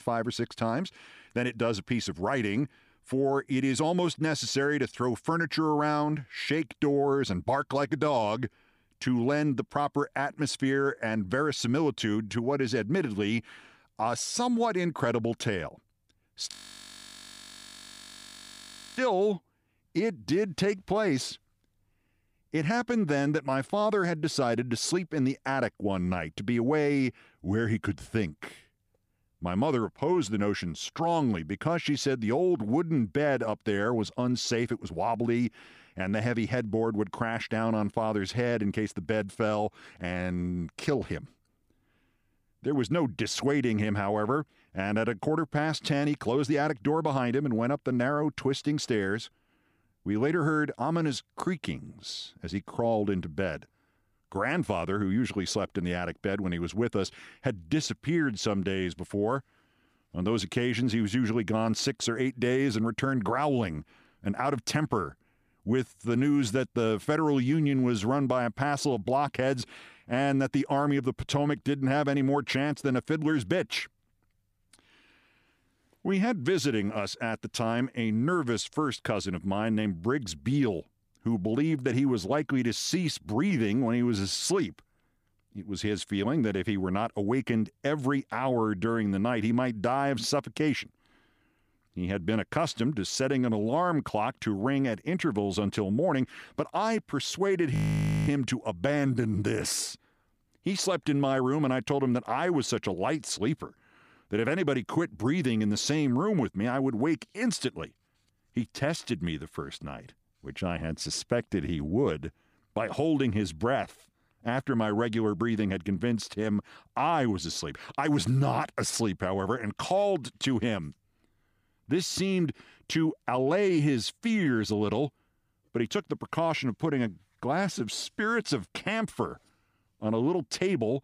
five or six times than it does a piece of writing, for it is almost necessary to throw furniture around, shake doors, and bark like a dog to lend the proper atmosphere and verisimilitude to what is admittedly a somewhat incredible tale. Still, it did take place. It happened then that my father had decided to sleep in the attic one night, to be away where he could think. My mother opposed the notion strongly because she said the old wooden bed up there was unsafe, it was wobbly, and the heavy headboard would crash down on father's head in case the bed fell and kill him. There was no dissuading him, however, and at a quarter past ten he closed the attic door behind him and went up the narrow twisting stairs. We later heard ominous creakings as he crawled into bed. Grandfather, who usually slept in the attic bed when he was with us, had disappeared some days before. On those occasions, he was usually gone six or eight days and returned growling and out of temper with the news that the Federal Union was run by a passel of blockheads and that the Army of the Potomac didn't have any more chance than a fiddler's bitch. We had visiting us at the time a nervous first cousin of mine named Briggs Beal who believed that he was likely to cease breathing when he was asleep it was his feeling that if he were not awakened every hour during the night he might die of suffocation he had been accustomed to setting an alarm clock to ring at intervals until morning but I persuaded him to abandon this he slept in my room and I told him that I was such a light sleeper that if anybody quit breathing in the same room with me, I would wake instantly. He tested me the first night, which I had suspected he would, by holding his breath after my regular breathing had convinced him I was asleep. I was not asleep, however, and called to him. This seemed to allay his fears a little, but he took the precaution of putting a glass of spirits of camphor on a little table